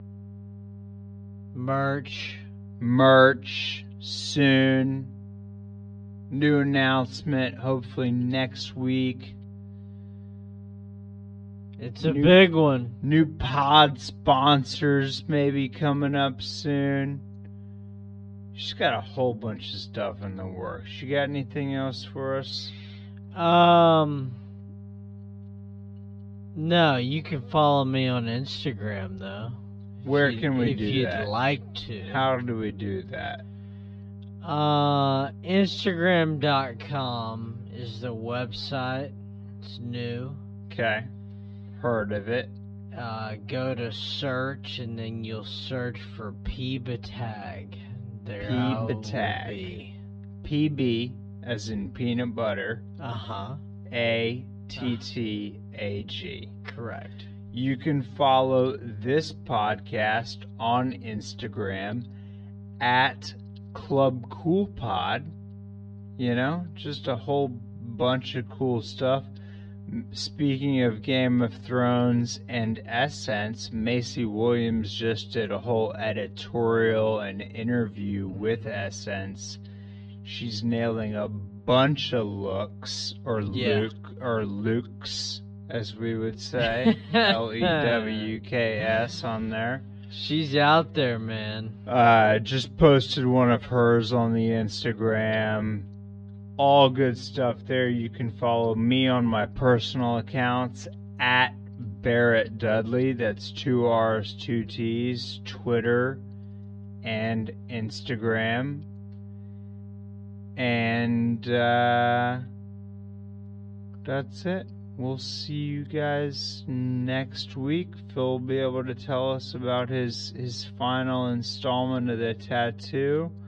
Merch. Merch soon. New announcement, hopefully next week. It's new, a big one. New pod sponsors, maybe coming up soon. She's Got a whole bunch of stuff in the works. You got anything else for us? Um, no, you can follow me on Instagram though. If Where can you, we if do that? If you'd like to, how do we do that? Uh, Instagram.com is the website, it's new. Okay, heard of it. Uh, go to search and then you'll search for PB tag. There, PB PB as in peanut butter. Uh-huh. A-T-T-A-G. Uh huh, A T T A G. Correct. You can follow this podcast on Instagram at clubcoolpod. You know, just a whole bunch of cool stuff. Speaking of Game of Thrones and Essence, Macy Williams just did a whole editorial and interview with Essence. She's nailing a bunch of looks, or yeah. Luke, or Lukes, as we would say, L E W K S on there. She's out there, man. Uh, just posted one of hers on the Instagram. All good stuff there. You can follow me on my personal accounts at Barrett Dudley. That's two R's, two T's, Twitter and Instagram. And. Uh, that's it. We'll see you guys next week. Phil will be able to tell us about his, his final installment of the tattoo.